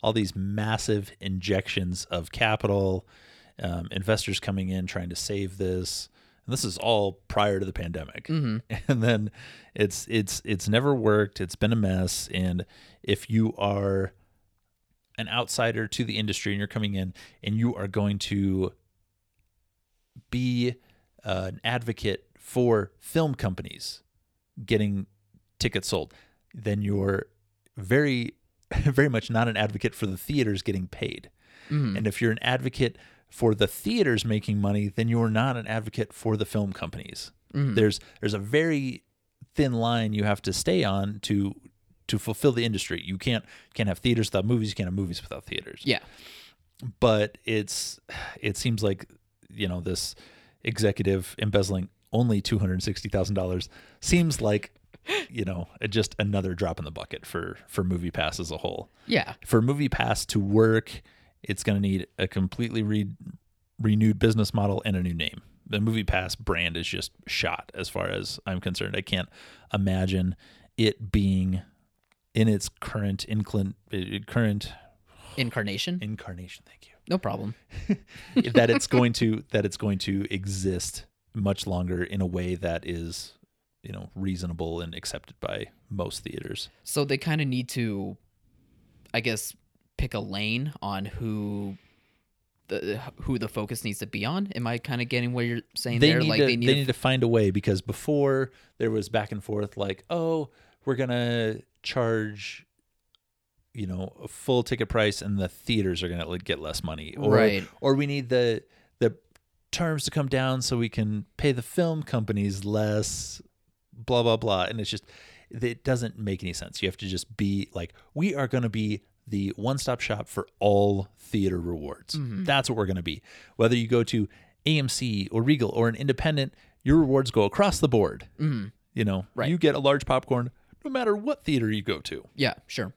all these massive injections of capital, um, investors coming in trying to save this this is all prior to the pandemic mm-hmm. and then it's it's it's never worked it's been a mess and if you are an outsider to the industry and you're coming in and you are going to be uh, an advocate for film companies getting tickets sold then you're very very much not an advocate for the theaters getting paid mm-hmm. and if you're an advocate for the theaters making money, then you're not an advocate for the film companies. Mm. There's there's a very thin line you have to stay on to to fulfill the industry. You can't can have theaters without movies. You can't have movies without theaters. Yeah, but it's it seems like you know this executive embezzling only two hundred sixty thousand dollars seems like you know just another drop in the bucket for for Movie Pass as a whole. Yeah, for Movie Pass to work. It's gonna need a completely re- renewed business model and a new name. The Movie Pass brand is just shot, as far as I'm concerned. I can't imagine it being in its current inclin- current incarnation incarnation. Thank you. No problem. that it's going to that it's going to exist much longer in a way that is, you know, reasonable and accepted by most theaters. So they kind of need to, I guess. Pick a lane on who, the who the focus needs to be on. Am I kind of getting what you're saying? They, there? Need, like to, they, need, they to... need to find a way because before there was back and forth, like, oh, we're gonna charge, you know, a full ticket price, and the theaters are gonna get less money, or, right? Or we need the the terms to come down so we can pay the film companies less, blah blah blah. And it's just it doesn't make any sense. You have to just be like, we are gonna be the one-stop shop for all theater rewards mm-hmm. that's what we're going to be whether you go to amc or regal or an independent your rewards go across the board mm-hmm. you know right. you get a large popcorn no matter what theater you go to yeah sure